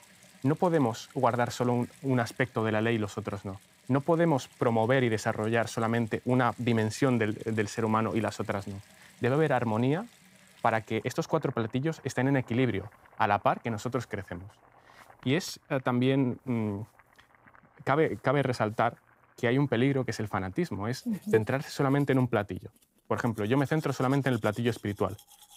No podemos guardar solo un, un aspecto de la ley y los otros no. No podemos promover y desarrollar solamente una dimensión del, del ser humano y las otras no. Debe haber armonía para que estos cuatro platillos estén en equilibrio, a la par que nosotros crecemos. Y es también. Cabe, cabe resaltar que hay un peligro que es el fanatismo, es uh-huh. centrarse solamente en un platillo. Por ejemplo, yo me centro solamente en el platillo espiritual,